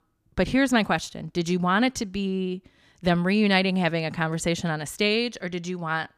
but here is my question: Did you want it to be them reuniting, having a conversation on a stage, or did you want